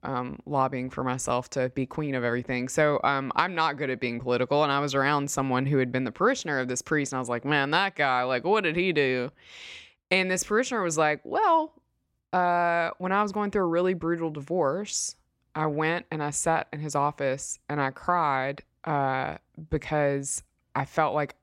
um, lobbying for myself to be queen of everything. So um, I'm not good at being political. And I was around someone who had been the parishioner of this priest. And I was like, man, that guy, like, what did he do? And this parishioner was like, well, uh, when I was going through a really brutal divorce, I went and I sat in his office and I cried uh, because. I felt like